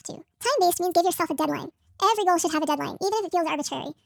to. Time based means give yourself a deadline. Every goal should have a deadline, even if it feels arbitrary.